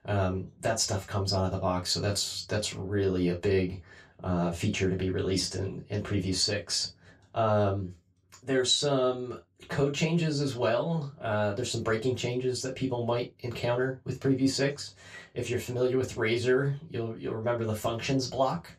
um, that stuff comes out of the box. So that's that's really a big uh, feature to be released in in Preview Six. Um, there's some code changes as well. Uh, there's some breaking changes that people might encounter with preview six. If you're familiar with razor, you'll, you'll remember the functions block. Uh,